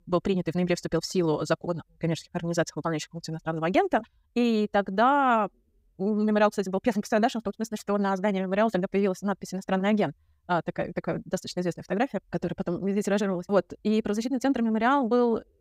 был, принят и в ноябре вступил в силу закон о коммерческих организациях, выполняющих функции иностранного агента. И тогда мемориал, кстати, был первым пострадавшим в том смысле, что на здании мемориала тогда появилась надпись «Иностранный агент». А, такая, такая достаточно известная фотография, которая потом везде тиражировалась. Вот. И правозащитный центр мемориал был